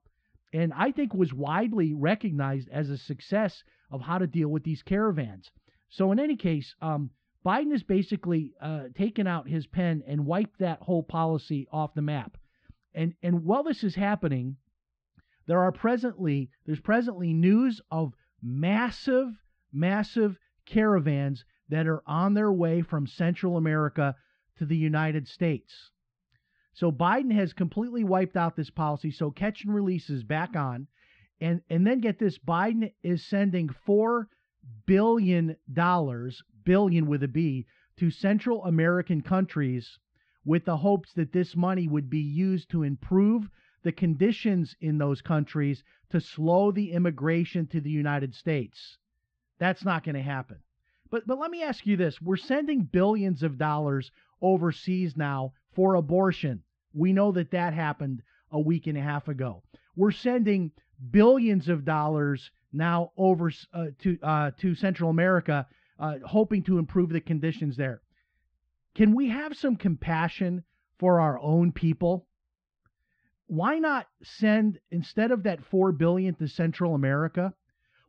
and i think was widely recognized as a success of how to deal with these caravans so in any case um, Biden has basically uh, taken out his pen and wiped that whole policy off the map. And and while this is happening, there are presently, there's presently news of massive, massive caravans that are on their way from Central America to the United States. So Biden has completely wiped out this policy. So catch and release is back on. And, and then get this Biden is sending four billion dollars billion with a b to central american countries with the hopes that this money would be used to improve the conditions in those countries to slow the immigration to the united states that's not going to happen but but let me ask you this we're sending billions of dollars overseas now for abortion we know that that happened a week and a half ago we're sending billions of dollars now over uh, to uh, to central america uh, hoping to improve the conditions there can we have some compassion for our own people why not send instead of that 4 billion to central america